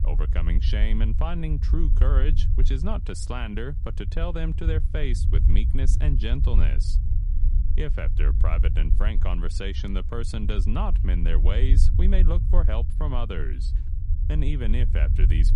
overcoming shame and finding true courage which is not to slander but to tell them to their face with meekness and gentleness if after a private and frank conversation the person does not mend their ways, we may look for help from others. And even if after these